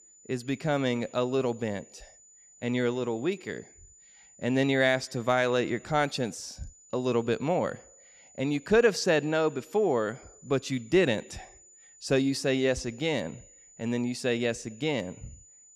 is becoming a little bent, and you're a little weaker. And then you're asked to violate your conscience a little bit more. And you could have said no before, but you didn't, so you say yes again. And then you say yes again.